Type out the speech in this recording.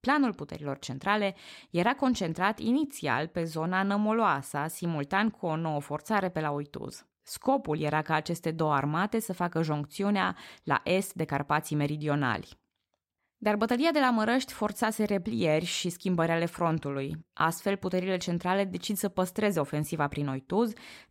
Planul puterilor centrale era concentrat inițial pe zona nămoloasa, simultan cu o nouă forțare pe la Uituz. Scopul era ca aceste două armate să facă joncțiunea la est de Carpații Meridionali. Dar bătălia de la Mărăști forțase replieri și schimbări ale frontului. Astfel, puterile centrale decid să păstreze ofensiva prin Oituz,